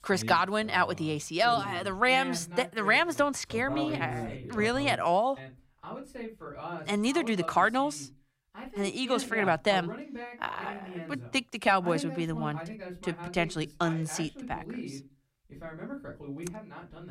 Chris Godwin out with the ACL. Uh, the Rams, the, the Rams don't scare me uh, really at all, and neither do the Cardinals and the Eagles. Forget about them. Uh, I would think the Cowboys would be the one to to potentially unseat the Packers.